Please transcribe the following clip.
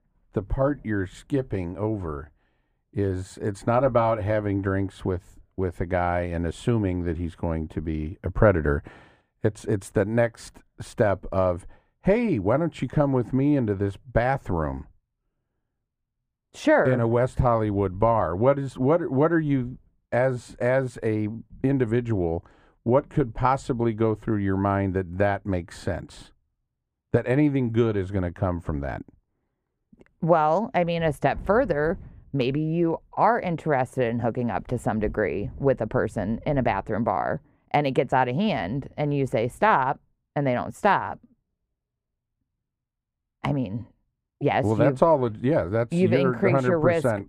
the part you're skipping over is it's not about having drinks with with a guy and assuming that he's going to be a predator. It's it's the next step of, "Hey, why don't you come with me into this bathroom?" Sure. In a West Hollywood bar. What is what what are you as as a individual what could possibly go through your mind that that makes sense that anything good is going to come from that well i mean a step further maybe you are interested in hooking up to some degree with a person in a bathroom bar and it gets out of hand and you say stop and they don't stop i mean Yes, well, that's all. Yeah, that's you've increased your risk correct,